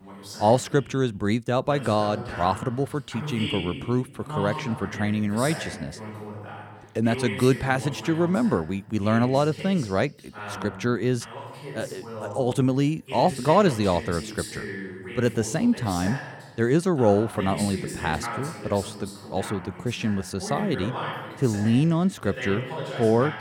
All scripture is breathed out by God, profitable for teaching, for reproof, for correction, for training in righteousness. And that's a good passage to remember. We, we learn a lot of things, right? Scripture is uh, ultimately all, God is the author of scripture. But at the same time, there is a role for not only the pastor but also the, also the christian with society to lean on scripture for